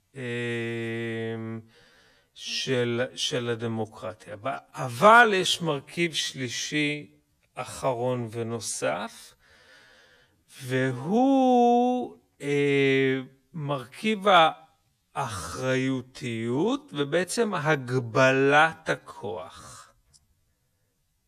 של, של הדמוקרטיה. אבל יש מרכיב שלישי אחרון ונוסף, והוא מרכיב ה... אחריותיות ובעצם הגבלת הכוח,